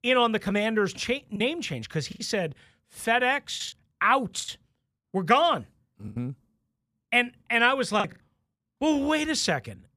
in on the commander's cha- name change because he said, "FedEx, out. We're gone." Mm-hmm. And and I was like, well, wait a second.